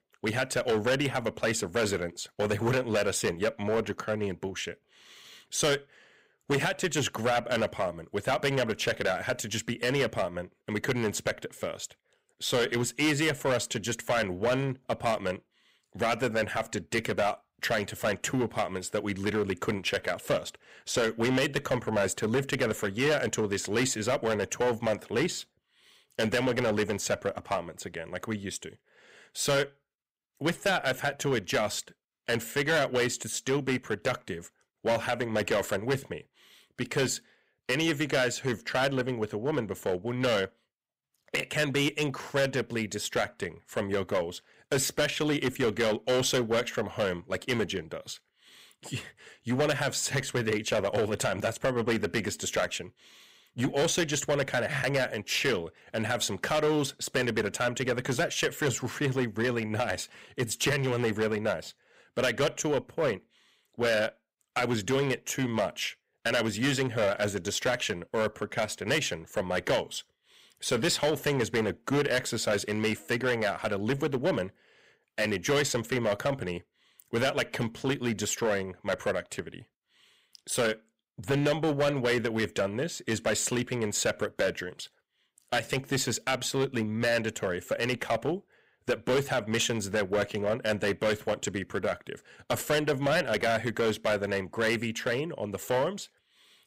we had to already have a place of residence or they wouldn't let us in. Yep, more draconian bullshit. So we had to just grab an apartment without being able to check it out. It had to just be any apartment and we couldn't inspect it first. So it was easier for us to just find one apartment rather than have to dick about. Trying to find two apartments that we literally couldn't check out first. So, we made the compromise to live together for a year until this lease is up. We're in a 12 month lease and then we're going to live in separate apartments again, like we used to. So, with that, I've had to adjust and figure out ways to still be productive while having my girlfriend with me. Because any of you guys who've tried living with a woman before will know. It can be incredibly distracting from your goals, especially if your girl also works from home, like Imogen does. you want to have sex with each other all the time. That's probably the biggest distraction. You also just want to kind of hang out and chill and have some cuddles, spend a bit of time together, because that shit feels really, really nice. It's genuinely really nice. But I got to a point where I was doing it too much and I was using her as a distraction or a procrastination from my goals. So, this whole thing has been a good exercise in me figuring out how to live with a woman and enjoy some female company without like completely destroying my productivity. So, the number one way that we've done this is by sleeping in separate bedrooms. I think this is absolutely mandatory for any couple that both have missions they're working on and they both want to be productive. A friend of mine, a guy who goes by the name Gravy Train on the forums,